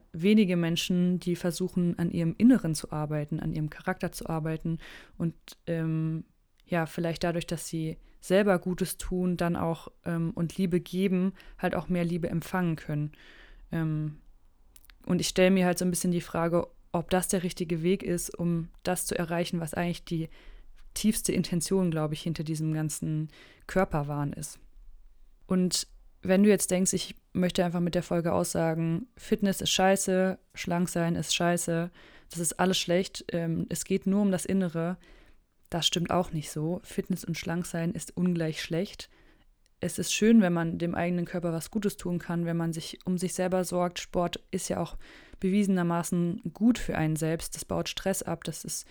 wenige Menschen, die versuchen, an ihrem Inneren zu arbeiten, an ihrem Charakter zu arbeiten. Und ähm, ja, vielleicht dadurch, dass sie selber Gutes tun, dann auch ähm, und Liebe geben, halt auch mehr Liebe empfangen können. Ähm, und ich stelle mir halt so ein bisschen die Frage, ob das der richtige Weg ist, um das zu erreichen, was eigentlich die tiefste Intention, glaube ich, hinter diesem ganzen Körperwahn ist. Und wenn du jetzt denkst, ich möchte einfach mit der Folge aussagen, Fitness ist scheiße, schlank sein ist scheiße, das ist alles schlecht, es geht nur um das Innere, das stimmt auch nicht so. Fitness und schlank sein ist ungleich schlecht. Es ist schön, wenn man dem eigenen Körper was Gutes tun kann, wenn man sich um sich selber sorgt. Sport ist ja auch bewiesenermaßen gut für einen selbst. Das baut Stress ab. Das ist